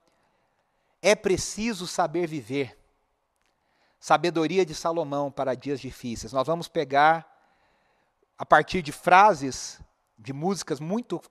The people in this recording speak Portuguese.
É preciso saber viver. Sabedoria de Salomão para dias difíceis. Nós vamos pegar a partir de frases de músicas muito